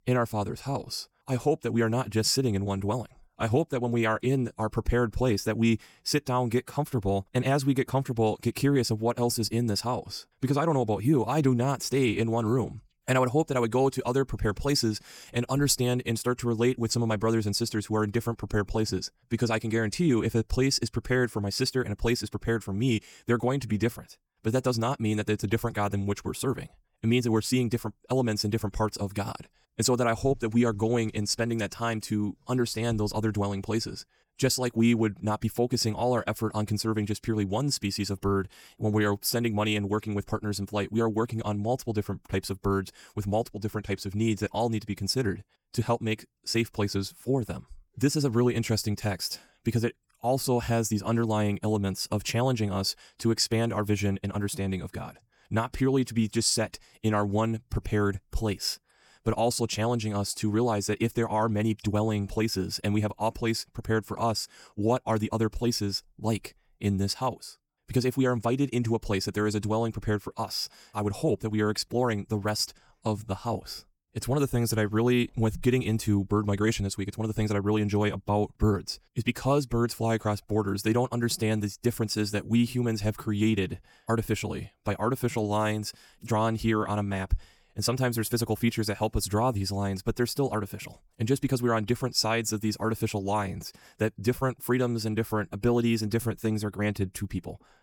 in our father's house i hope that we are not just sitting in one dwelling i hope that when we are in our prepared place that we sit down get comfortable and as we get comfortable get curious of what else is in this house because i don't know about you i do not stay in one room and i would hope that i would go to other prepared places and understand and start to relate with some of my brothers and sisters who are in different prepared places because I can guarantee you, if a place is prepared for my sister and a place is prepared for me, they're going to be different. But that does not mean that it's a different God than which we're serving. It means that we're seeing different elements in different parts of God. And so that I hope that we are going and spending that time to understand those other dwelling places. Just like we would not be focusing all our effort on conserving just purely one species of bird when we are sending money and working with partners in flight, we are working on multiple different types of birds with multiple different types of needs that all need to be considered to help make safe places for them. This is a really interesting text because it also has these underlying elements of challenging us. To expand our vision and understanding of God, not purely to be just set in our one prepared place, but also challenging us to realize that if there are many dwelling places and we have a place prepared for us, what are the other places like in this house? because if we are invited into a place that there is a dwelling prepared for us i would hope that we are exploring the rest of the house it's one of the things that i really with getting into bird migration this week it's one of the things that i really enjoy about birds is because birds fly across borders they don't understand these differences that we humans have created artificially by artificial lines Drawn here on a map. And sometimes there's physical features that help us draw these lines, but they're still artificial. And just because we're on different sides of these artificial lines, that different freedoms and different abilities and different things are granted to people.